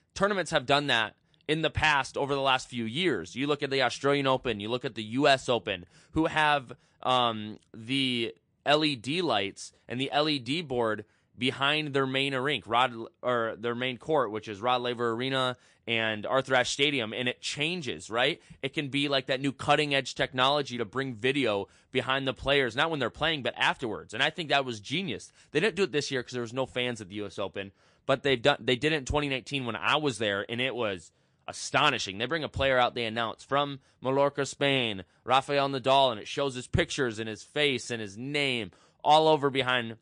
tournaments have done that in the past over the last few years you look at the australian open you look at the us open who have um, the led lights and the led board behind their main arink, Rod or their main court, which is Rod Laver Arena and Arthur Ashe Stadium, and it changes, right? It can be like that new cutting edge technology to bring video behind the players, not when they're playing, but afterwards. And I think that was genius. They didn't do it this year because there was no fans at the US Open, but they've done they did it in 2019 when I was there and it was astonishing. They bring a player out, they announce from Mallorca, Spain, Rafael Nadal, and it shows his pictures and his face and his name all over behind